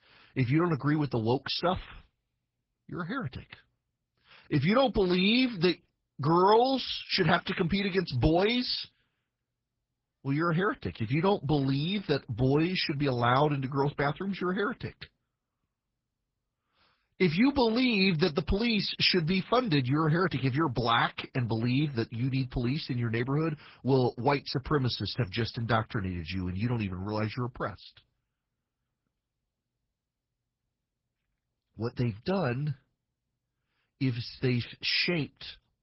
If you don't agree with the woke stuff, you're a heretic. If you don't believe that girls should have to compete against boys, well, you're a heretic. If you don't believe that boys should be allowed into girls' bathrooms, you're a heretic. If you believe that the police should be funded, you're a heretic. If you're black and believe that you need police in your neighborhood, well, white supremacists have just indoctrinated you and you don't even realize you're oppressed. What they've done is they've shaped